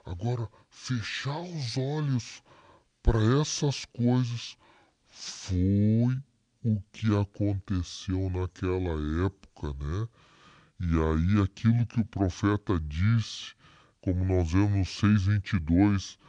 Agora, fechar os olhos para essas coisas foi o que aconteceu naquela época, né? E aí, aquilo que o profeta disse, como nós vemos no 622,